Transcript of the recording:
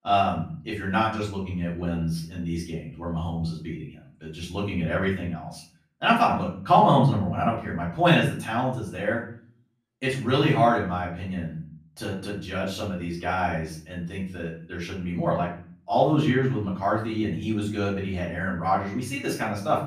Um, if you're not just looking at wins in these games where Mahomes is beating him, but just looking at everything else, and I'm fine. Look, call Mahomes number one. I don't care. My point is the talent is there. It's really hard, in my opinion, to to judge some of these guys and think that there shouldn't be more. Like, all those years with McCarthy, and he was good, but he had Aaron Rodgers. We see this kind of stuff